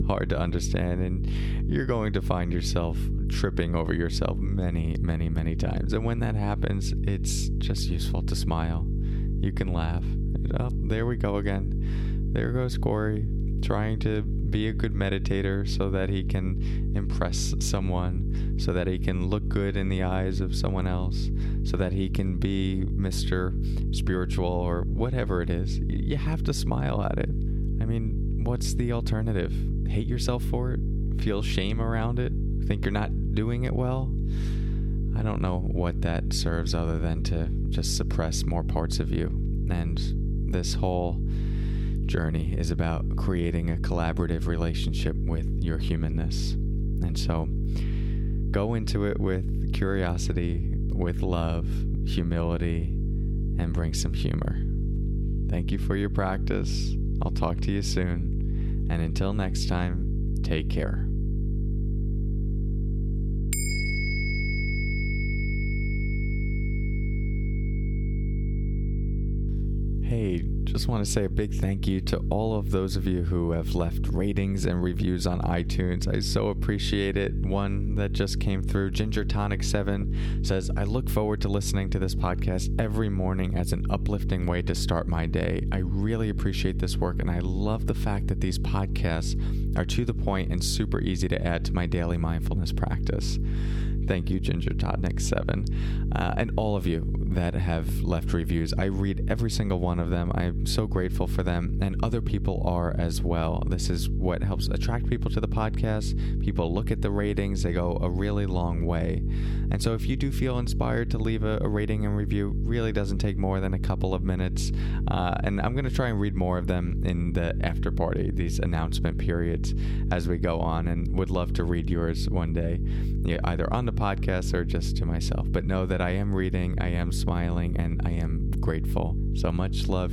Hard to understand, and you're going to find yourself tripping over yourself many, many, many times. And when that happens, it's just useful to smile. You can laugh. Oh, there we go again. There goes Corey trying to be a good meditator so that he can impress someone, so that he can look good in the eyes of someone else, so that he can be Mr. Spiritual or whatever it is. You have to smile at it. I mean, what's the alternative? Hate yourself for it, feel shame around it, think you're not doing it well. I don't know what that serves other than to just suppress more parts of you. And this whole journey is about creating a collaborative relationship with your humanness. And so go into it with curiosity, with love, humility, and bring some humor. Thank you for your practice. I'll talk to you soon. And until next time, take care. Hey, just want to say a big thank you to all of those of you who have left ratings and reviews on iTunes. I so appreciate it. One that just came through, Ginger Tonic Seven, says, I look forward to listening to this podcast every morning as an uplifting way to start my day. I really appreciate this work, and I love the fact that these podcasts are to the point and super easy to add to my daily mindfulness practice. Thank you, Ginger Totnik Seven, uh, and all of you that have left reviews. I read every single one of them. I'm so grateful for them, and other people are as well. This is what helps attract people to the podcast. People look at the ratings; they go a really long way. And so, if you do feel inspired to leave a, a rating and review, it really doesn't take more than a couple of minutes. Uh, and I'm going to try and read more of them in the after party, these announcement periods as we go on, and would love to read yours one day. Yeah, either on the podcast or just to myself. But know that I am reading, I am smiling, and I am grateful. So much